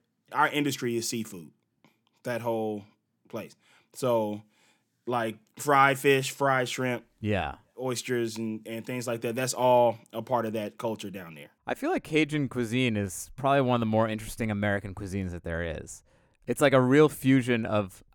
our industry is seafood that whole place so like fried fish fried shrimp yeah Oysters and, and things like that. That's all a part of that culture down there. I feel like Cajun cuisine is probably one of the more interesting American cuisines that there is. It's like a real fusion of